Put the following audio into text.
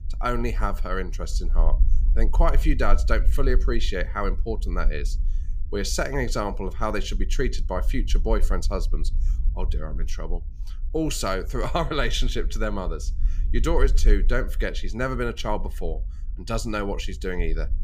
to only have her interests in heart. I think quite a few dads don't fully appreciate how important that is. We are setting an example of how they should be treated by future boyfriends' husbands. Oh dear, I'm in trouble. Also through our relationship to their mothers. Your daughter is two. Don't forget she's never been a child before and doesn't know what she's doing either.